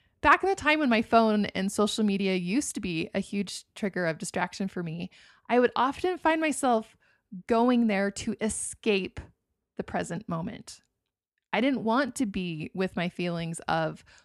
back in the time when my phone and social media used to be a huge trigger of distraction for me, I would often find myself going there to escape the present moment. I didn't want to be with my feelings of